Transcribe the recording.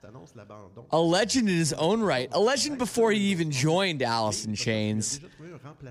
A Legend in His Own Right. A legend before he even joined Allison Chains.